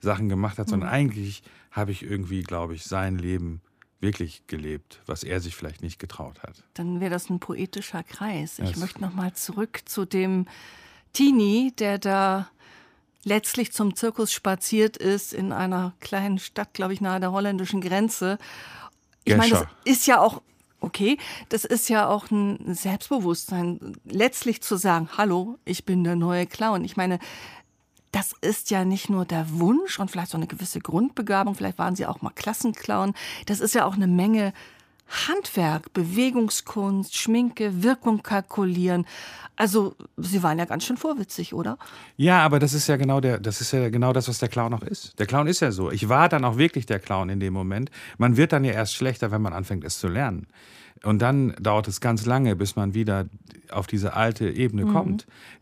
Sachen gemacht hat, sondern mhm. eigentlich habe ich irgendwie, glaube ich, sein Leben wirklich gelebt, was er sich vielleicht nicht getraut hat. Dann wäre das ein poetischer Kreis. Ich das möchte noch mal zurück zu dem Teenie, der da letztlich zum Zirkus spaziert ist in einer kleinen Stadt, glaube ich, nahe der holländischen Grenze. Ich meine, das ist ja auch, okay, das ist ja auch ein Selbstbewusstsein, letztlich zu sagen, hallo, ich bin der neue Clown. Ich meine, das ist ja nicht nur der Wunsch und vielleicht so eine gewisse Grundbegabung, vielleicht waren sie auch mal Klassenclown, das ist ja auch eine Menge. Handwerk, Bewegungskunst, Schminke, Wirkung kalkulieren. Also, sie waren ja ganz schön vorwitzig, oder? Ja, aber das ist ja genau der, das ist ja genau das, was der Clown auch ist. Der Clown ist ja so. Ich war dann auch wirklich der Clown in dem Moment. Man wird dann ja erst schlechter, wenn man anfängt es zu lernen. Und dann dauert es ganz lange, bis man wieder auf diese alte Ebene mhm. kommt.